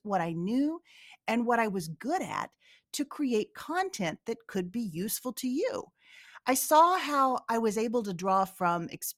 what I knew and what I was good at to create content that could be useful to you. I saw how I was able to draw from